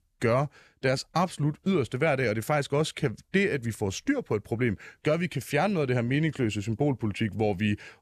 gør deres absolut yderste hverdag, og det er faktisk også kan det, at vi får styr på et problem, gør, at vi kan fjerne noget af det her meningsløse symbolpolitik, hvor vi,